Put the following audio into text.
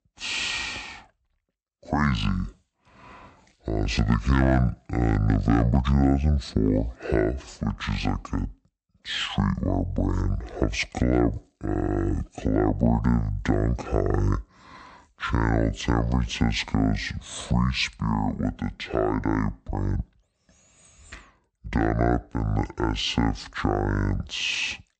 it's crazy uh, so they came on uh, november 2004 huff which is like a streetwear brand huff's collab, uh, collaborative dunk high channeled san francisco's free spirit with a tie dye print done up in the sf giants